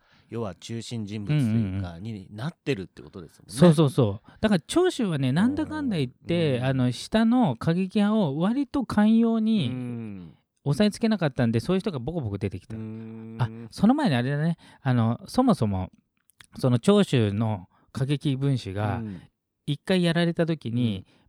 、要は中心人物というかに、うんうんうん、なってるってことですもんね。そうそうそうだから長州はねなんだかんだ言って、うん、あの下の過激派を割と寛容に押さえつけなかったんでそういう人がボコボコ出てきた。うん、あその前にあれだねあのそもそもその長州の過激分子が一回やられた時に